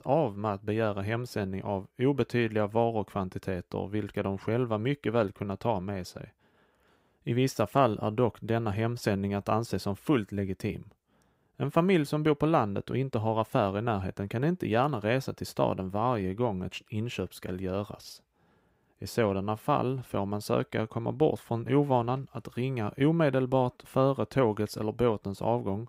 av med att begära hemsändning av obetydliga varukvantiteter vilka de själva mycket väl kunna ta med sig. I vissa fall är dock denna hemsändning att anse som fullt legitim. En familj som bor på landet och inte har affärer i närheten kan inte gärna resa till staden varje gång ett inköp skall göras. I sådana fall får man söka komma bort från ovanan att ringa omedelbart före tågets eller båtens avgång